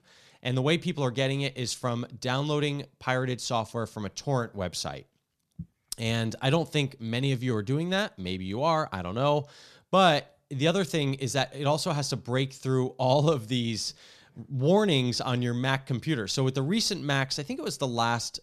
And the way people are getting it is from downloading pirated software from a torrent website. And I don't think many of you are doing that. Maybe you are, I don't know. But the other thing is that it also has to break through all of these. Warnings on your Mac computer. So, with the recent Macs, I think it was the last